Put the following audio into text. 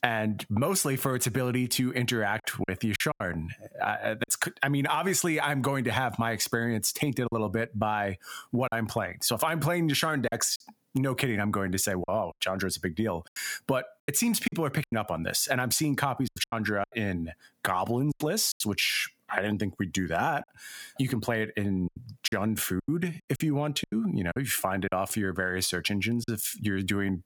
and mostly for its ability to interact with Yasharn. I, that's, I mean, obviously, I'm going to have my experience tainted a little bit by what i'm playing so if i'm playing the sharn Dex, no kidding i'm going to say whoa, chandra is a big deal but it seems people are picking up on this and i'm seeing copies of chandra in goblins lists which i didn't think we'd do that you can play it in jun food if you want to you know you find it off your various search engines if you're doing